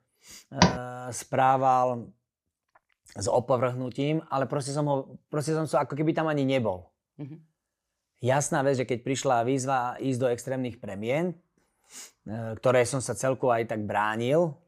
Uh, správal s opovrhnutím ale proste som sa so, ako keby tam ani nebol mm-hmm. jasná vec že keď prišla výzva ísť do extrémnych premien uh, ktoré som sa celku aj tak bránil